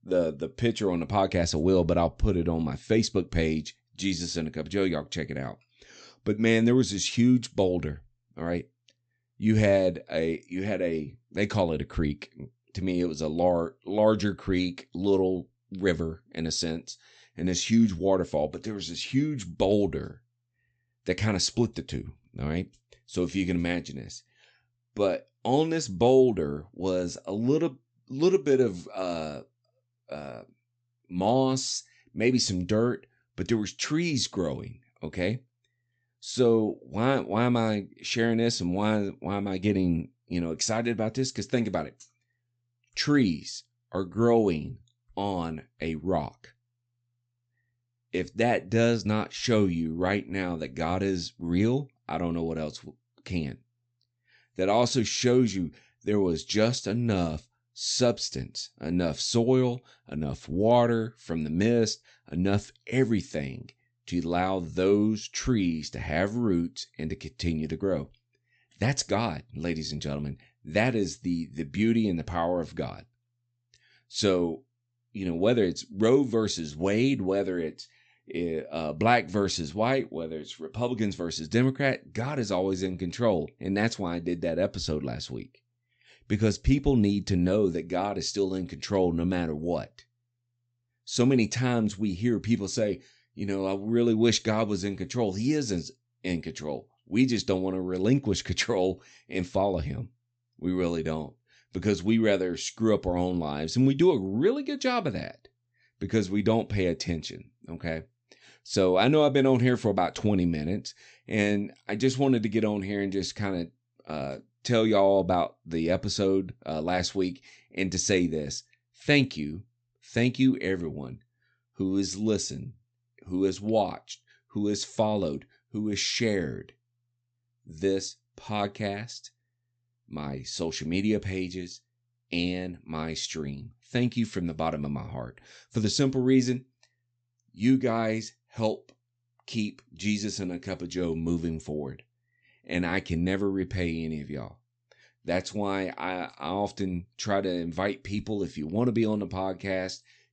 the the picture on the podcast I will, but I'll put it on my Facebook page, Jesus in a cup of Joe. Y'all can check it out. But man, there was this huge boulder, all right. You had a you had a they call it a creek. To me it was a lar- larger creek, little river in a sense, and this huge waterfall, but there was this huge boulder that kind of split the two. All right. So if you can imagine this. But on this boulder was a little little bit of uh uh, moss, maybe some dirt, but there was trees growing. Okay, so why why am I sharing this, and why why am I getting you know excited about this? Because think about it, trees are growing on a rock. If that does not show you right now that God is real, I don't know what else can. That also shows you there was just enough. Substance enough soil, enough water from the mist, enough everything to allow those trees to have roots and to continue to grow. That's God, ladies and gentlemen. That is the the beauty and the power of God. So, you know whether it's Roe versus Wade, whether it's uh, black versus white, whether it's Republicans versus Democrat, God is always in control, and that's why I did that episode last week. Because people need to know that God is still in control no matter what. So many times we hear people say, You know, I really wish God was in control. He isn't in control. We just don't want to relinquish control and follow him. We really don't. Because we rather screw up our own lives. And we do a really good job of that because we don't pay attention. Okay. So I know I've been on here for about 20 minutes. And I just wanted to get on here and just kind of. Uh, Tell y'all about the episode uh, last week and to say this thank you. Thank you, everyone who has listened, who has watched, who has followed, who has shared this podcast, my social media pages, and my stream. Thank you from the bottom of my heart for the simple reason you guys help keep Jesus and a Cup of Joe moving forward. And I can never repay any of y'all. That's why I, I often try to invite people. If you want to be on the podcast,